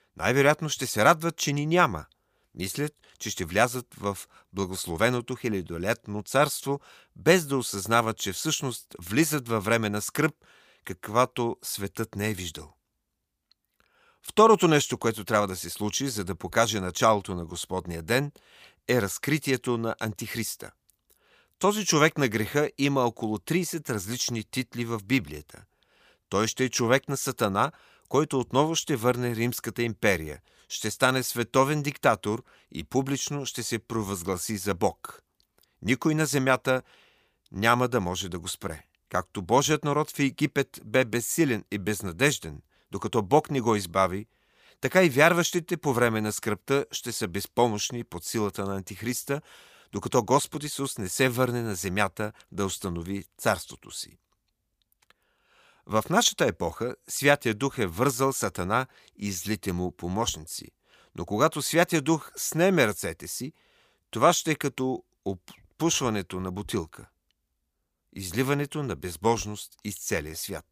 Най-вероятно ще се радват, че ни няма. Мислят, че ще влязат в благословеното хилядолетно царство, без да осъзнават, че всъщност влизат във време на скръп, каквато светът не е виждал. Второто нещо, което трябва да се случи, за да покаже началото на Господния ден, е разкритието на Антихриста. Този човек на греха има около 30 различни титли в Библията. Той ще е човек на Сатана, който отново ще върне Римската империя, ще стане световен диктатор и публично ще се провъзгласи за Бог. Никой на земята няма да може да го спре. Както Божият народ в Египет бе безсилен и безнадежден, докато Бог не го избави, така и вярващите по време на скръпта ще са безпомощни под силата на Антихриста, докато Господ Исус не се върне на земята да установи царството си. В нашата епоха Святия Дух е вързал сатана и излите му помощници. Но когато Святия Дух снеме ръцете си, това ще е като опушването на бутилка. Изливането на безбожност из целия свят.